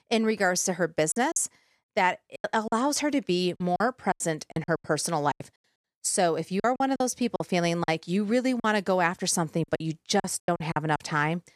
in regards to her business that it allows her to be more present in her personal life. So, if you are one of those people feeling like you really want to go after something, but you just don't have enough time,